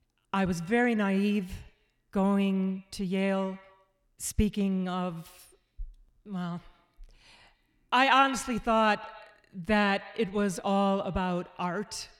I was very naive going to Yale, speaking of, well, I honestly thought that it was all about art,